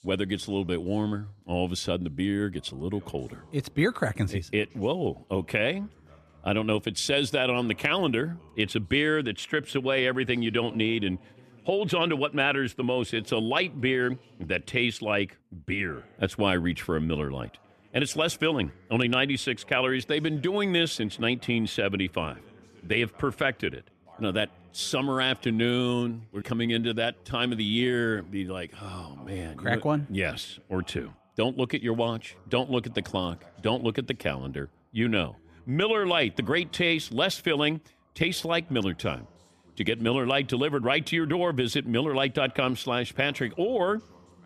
Weather gets a little bit warmer. All of a sudden the beer gets a little colder. It's beer cracking season. It, it whoa, okay. I don't know if it says that on the calendar. It's a beer that strips away everything you don't need and holds on to what matters the most. It's a light beer that tastes like beer. That's why I reach for a Miller light. And it's less filling, only 96 calories. They've been doing this since 1975. They have perfected it. You know that summer afternoon. We're coming into that time of the year. Be like, oh man, crack lo- one, yes or two. Don't look at your watch. Don't look at the clock. Don't look at the calendar. You know Miller Light, the great taste, less filling, tastes like Miller time. To get Miller Light delivered right to your door, visit millerlight.com/patrick, or